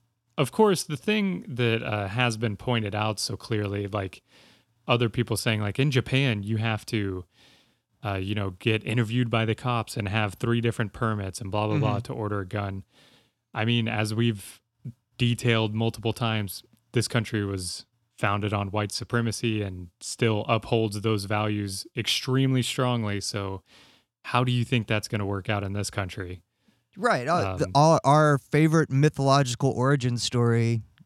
of course. The thing that uh, has been pointed out so clearly, like other people saying, like in Japan, you have to, uh, you know, get interviewed by the cops and have three different permits and blah blah mm-hmm. blah to order a gun. I mean, as we've. Detailed multiple times, this country was founded on white supremacy and still upholds those values extremely strongly. So, how do you think that's going to work out in this country? Right. Um, our, our favorite mythological origin story,